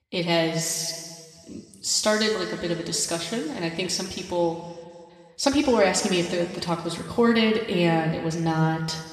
It has started like a bit of a discussion and I think some people some people were asking me if the, the talk was recorded and it was not